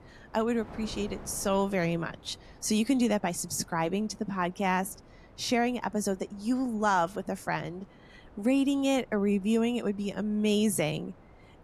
I would appreciate it so very much. So you can do that by subscribing to the podcast sharing an episode that you love with a friend rating it or reviewing it would be amazing